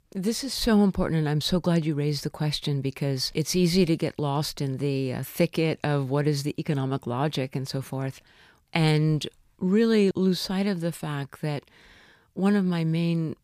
this is so important and i'm so glad you raised the question because it's easy to get lost in the thicket of what is the economic logic and so forth and really lose sight of the fact that one of my main